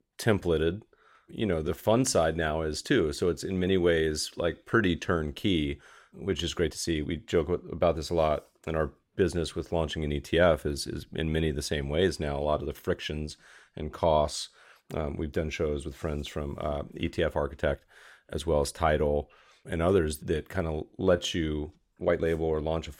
templated you know the fun side now is too so it's in many ways like pretty turnkey which is great to see we joke about this a lot in our business with launching an ETF is is in many of the same ways now a lot of the frictions and costs um, we've done shows with friends from uh, ETF Architect as well as title and others that kind of let you, white label or launch a